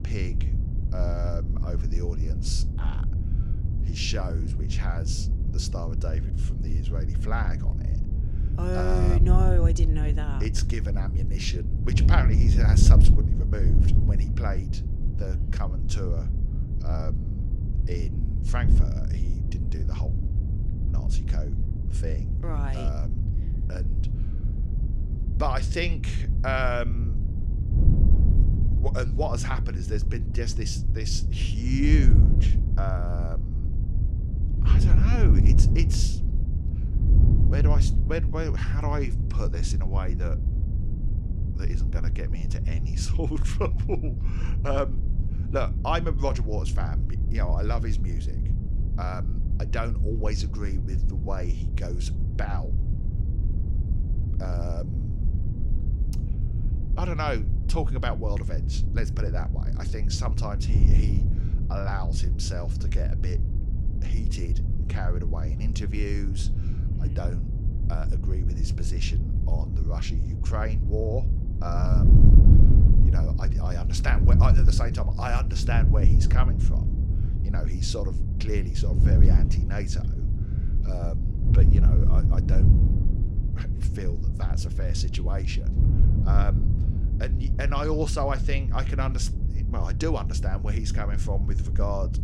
pig um, over the audience at his shows, which has the star of david from the israeli flag on it oh um, no i didn't know that it's given ammunition which apparently he has subsequently removed and when he played the current tour um, in frankfurt he didn't do the whole nazi coat thing right um, and but i think um and what has happened is there's been just this this huge um i don't know it's it's where do i where, where how do i even put this in a way that that isn't going to get me into any sort of trouble um look i'm a roger waters fan you know i love his music um i don't always agree with the way he goes about um i don't know talking about world events let's put it that way i think sometimes he he allows himself to get a bit Heated and carried away in interviews. Mm-hmm. I don't uh, agree with his position on the Russia-Ukraine war. um You know, I I understand where. I, at the same time, I understand where he's coming from. You know, he's sort of clearly sort of very anti-NATO. um But you know, I I don't feel that that's a fair situation. um And and I also I think I can understand. Well, I do understand where he's coming from with regard